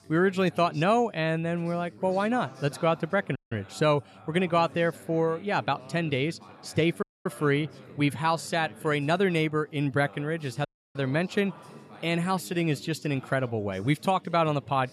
we originally thought no and then we we're like well why not let's go out to breckenridge so we're going to go out there for yeah about 10 days stay for free we've house sat for another neighbor in breckenridge as heather mentioned and house sitting is just an incredible way we've talked about it on the